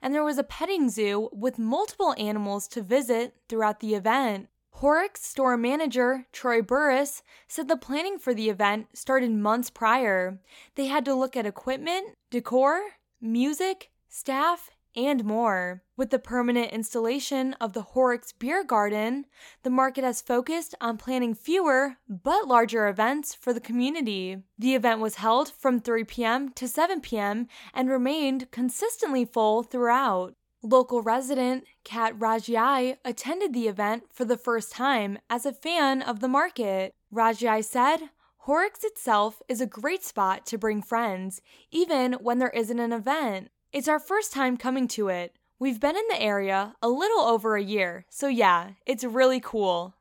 and there was a petting zoo with multiple animals to visit throughout the event Horrocks store manager troy burris said the planning for the event started months prior they had to look at equipment decor music staff and more with the permanent installation of the horrocks beer garden the market has focused on planning fewer but larger events for the community the event was held from 3 p.m to 7 p.m and remained consistently full throughout local resident kat rajai attended the event for the first time as a fan of the market rajai said horrocks itself is a great spot to bring friends even when there isn't an event it's our first time coming to it. We've been in the area a little over a year, so yeah, it's really cool,